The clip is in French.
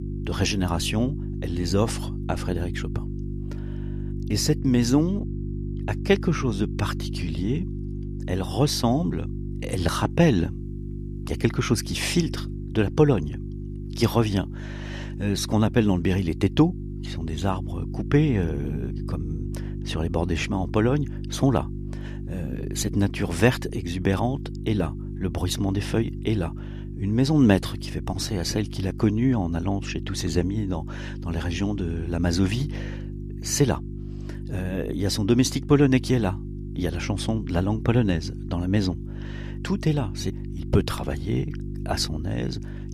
de régénération, elle les offre à Frédéric Chopin. Et cette maison... À quelque chose de particulier, elle ressemble, elle rappelle. Il y a quelque chose qui filtre de la Pologne, qui revient. Euh, ce qu'on appelle dans le Béry les tétos, qui sont des arbres coupés, euh, comme sur les bords des chemins en Pologne, sont là. Euh, cette nature verte, exubérante, est là. Le bruissement des feuilles est là. Une maison de maître qui fait penser à celle qu'il a connue en allant chez tous ses amis dans, dans les régions de la Mazovie, c'est là. Il euh, y a son domestique polonais qui est là. Il y a la chanson de la langue polonaise dans la maison. Tout est là. C'est... Il peut travailler à son aise.